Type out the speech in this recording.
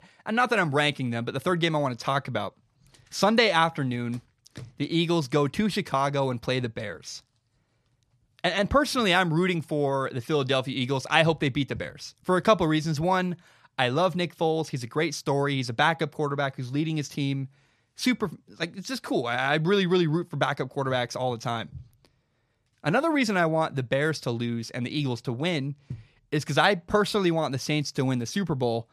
I, and not that I'm ranking them, but the third game I want to talk about. Sunday afternoon, the Eagles go to Chicago and play the Bears. And, and personally, I'm rooting for the Philadelphia Eagles. I hope they beat the Bears for a couple of reasons. One, I love Nick Foles. He's a great story. He's a backup quarterback who's leading his team. Super, like, it's just cool. I really, really root for backup quarterbacks all the time. Another reason I want the Bears to lose and the Eagles to win is because I personally want the Saints to win the Super Bowl,